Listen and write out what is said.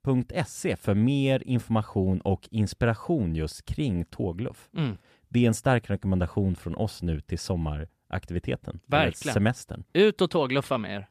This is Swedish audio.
för mer information och inspiration just kring tågluff. Mm. Det är en stark rekommendation från oss nu till sommaraktiviteten. Verkligen. Eller semestern. Ut och tågluffa mer